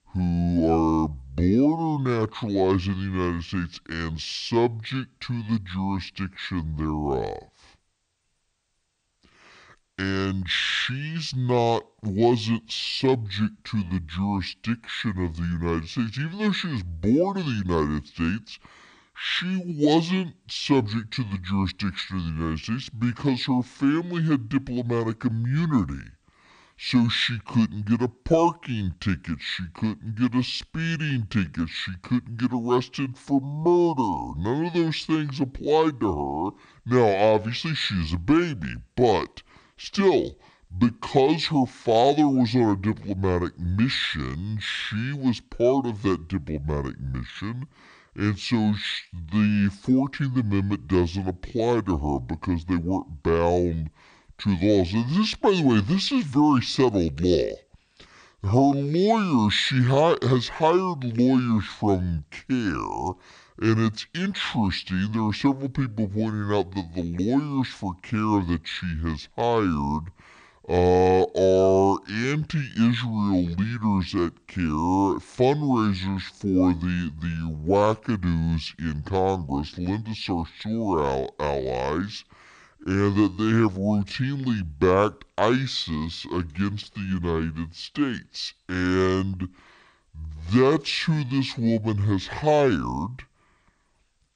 who are born or naturalized in the United States and subject to the jurisdiction thereof and she's not wasn't subject to the jurisdiction of the united states even though she was born of the united states she wasn't subject to the jurisdiction of the united states because her family had diplomatic immunity so she couldn't get a parking ticket she couldn't get a speeding ticket she couldn't get arrested for murder none of those things applied to her now obviously she's a baby but still because her father was on a diplomatic mission she was part of that diplomatic mission and so she, the 14th amendment doesn't apply to her because they weren't bound to the laws and this by the way this is very settled law her lawyers, she ha- has hired lawyers from CARE, and it's interesting. There are several people pointing out that the lawyers for CARE that she has hired uh, are anti Israel leaders at CARE, fundraisers for the the wackadoos in Congress, Linda Sarsour al- allies, and that they have routinely backed ISIS against the United States. And that's who this woman has hired